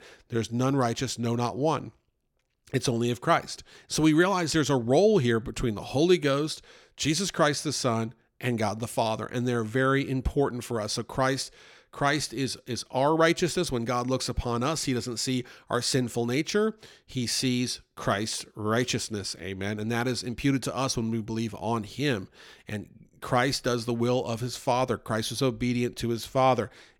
There's none righteous, no not one. It's only of Christ. So we realize there's a role here between the Holy Ghost, Jesus Christ the Son, and God the Father and they're very important for us. So Christ Christ is is our righteousness. When God looks upon us, he doesn't see our sinful nature. He sees Christ's righteousness. Amen. And that is imputed to us when we believe on him. And Christ does the will of his Father. Christ was obedient to his Father.